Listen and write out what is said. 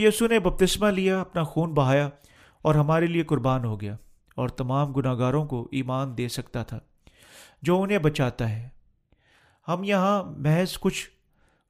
یسو نے بپتسمہ لیا اپنا خون بہایا اور ہمارے لیے قربان ہو گیا اور تمام گناہ گاروں کو ایمان دے سکتا تھا جو انہیں بچاتا ہے ہم یہاں محض کچھ